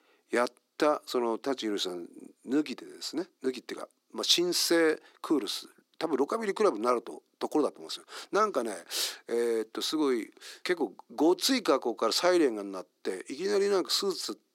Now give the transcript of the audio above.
やったその舘ひろしさん抜きでですね抜きっていうかまあ新生クールス多分ロカビリクラブになると,ところだと思うんですよ。なんかね、えー、っとすごい結構ごつい格好からサイレンが鳴っていきなりなんかスーツっ